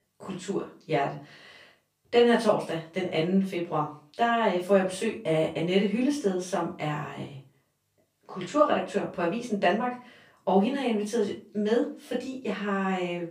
kultur. Hjerte. Den her torsdag, den 2. februar, der øh, får jeg besøg af Annette Hyllested, som er øh, kulturredaktør på Avisen Danmark, og hende har jeg inviteret med, fordi jeg har